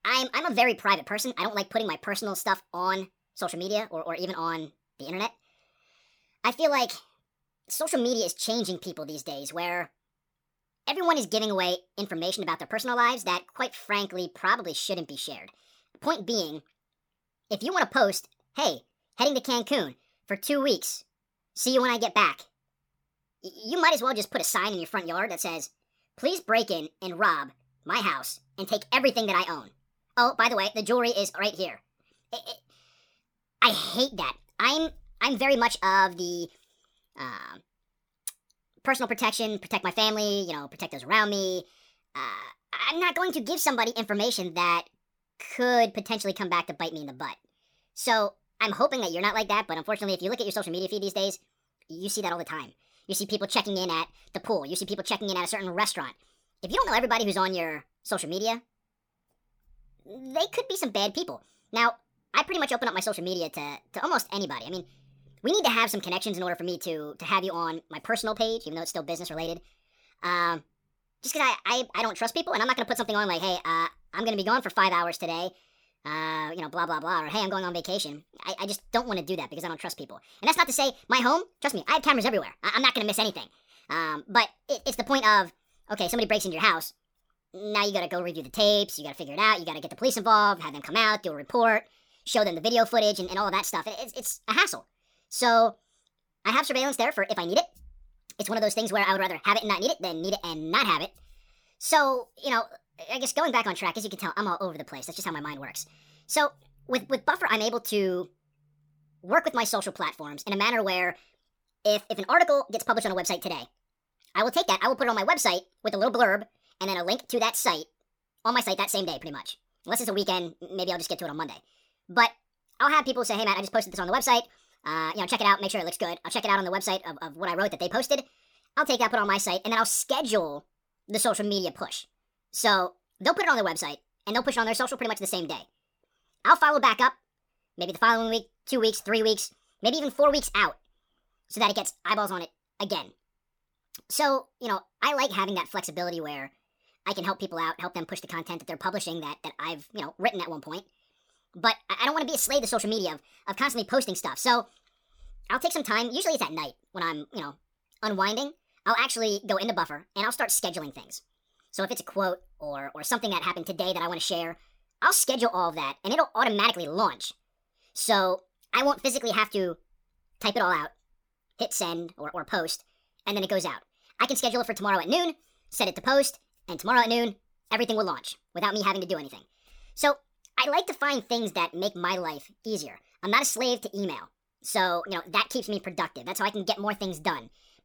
I'm I'm a very private person. I don't like putting my personal stuff on social media or or even on the internet. I feel like social media is changing people these days, where everyone is giving away. Information about their personal lives that quite frankly probably shouldn't be shared. Point being, if you want to post, hey, heading to Cancun for two weeks, see you when I get back, you might as well just put a sign in your front yard that says, please break in and rob my house and take everything that I own. Oh, by the way, the jewelry is right here. It, it, I hate that. I'm I'm very much of the um, personal protection. Protect my family. You know, protect those around me. Uh, I'm not going to give somebody information that could potentially come back to bite me in the butt. So. I'm hoping that you're not like that, but unfortunately if you look at your social media feed these days, you see that all the time. You see people checking in at the pool, you see people checking in at a certain restaurant. If you don't know everybody who's on your social media, they could be some bad people. Now, I pretty much open up my social media to to almost anybody. I mean, we need to have some connections in order for me to to have you on my personal page even though it's still business related um, just because I, I I don't trust people and i'm not going to put something on like hey uh, i'm going to be gone for five hours today uh, you know blah blah blah or hey i'm going on vacation i, I just don't want to do that because i don't trust people and that's not to say my home trust me i have cameras everywhere I, i'm not going to miss anything um, but it's the point of, okay, somebody breaks into your house. Now you got to go review the tapes. You got to figure it out. You got to get the police involved, have them come out, do a report, show them the video footage and, and all of that stuff. And it's, it's a hassle. So I have surveillance there for if I need it. It's one of those things where I would rather have it and not need it than need it and not have it. So, you know. I guess going back on track as you can tell I'm all over the place that's just how my mind works. So with with Buffer I'm able to work with my social platforms in a manner where if if an article gets published on a website today I will take that I will put it on my website with a little blurb and then a link to that site on my site that same day pretty much unless it's a weekend maybe I'll just get to it on Monday. But i'll have people say hey matt i just posted this on the website uh, you know check it out make sure it looks good i'll check it out on the website of, of what i wrote that they posted i'll take that put it on my site and then i'll schedule the social media push so they'll put it on their website and they'll push it on their social pretty much the same day i'll follow back up maybe the following week two weeks three weeks maybe even four weeks out so that it gets eyeballs on it again so you know i like having that flexibility where i can help people out help them push the content that they're publishing that that i've you know written at one point but i don't want to be a slave to social media of of constantly posting stuff so i'll take some time usually it's at night when i'm you know unwinding i'll actually go into buffer and i'll start scheduling things so if it's a quote or, or something that happened today that I want to share. I'll schedule all of that and it'll automatically launch. So, I won't physically have to type it all out, hit send or or post and then it goes out. I can schedule it for tomorrow at noon, set it to post, and tomorrow at noon, everything will launch without me having to do anything. So, i like to find things that make my life easier i'm not a slave to email so you know that keeps me productive that's how i can get more things done